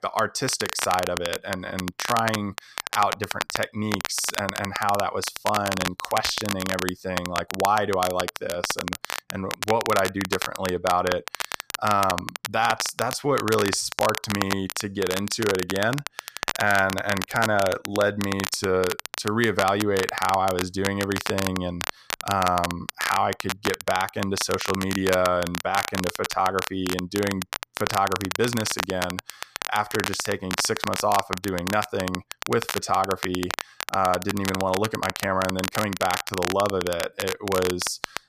the artistic side of it and and trying out different techniques and and how that was fun and questioning everything like why do I like this and and what would I do differently about it um that's that's what really sparked me to get into it again and and kind of led me to to reevaluate how I was doing everything and. Um, how I could get back into social media and back into photography and doing photography business again after just taking six months off of doing nothing with photography, uh, didn't even want to look at my camera, and then coming back to the love of it, it was